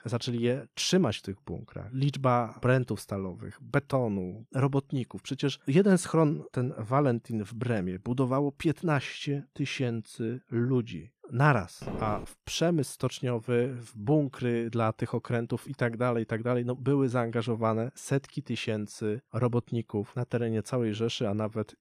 zaczęli je trzymać w tych bunkrach. Liczba prętów stalowych betonu, robotników. Przecież jeden schron, ten Valentin w Bremie, budowało 15 tysięcy ludzi. Naraz. A w przemysł stoczniowy, w bunkry dla tych okrętów i tak dalej, i tak dalej, no były zaangażowane setki tysięcy robotników na terenie całej Rzeszy, a nawet